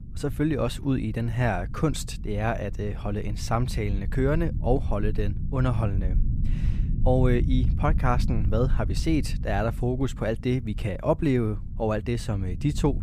og selvfølgelig også ud i den her kunst det er at holde en samtale kørende og holde den underholdende og i podcasten hvad har vi set der er der fokus på alt det vi kan opleve og alt det som de to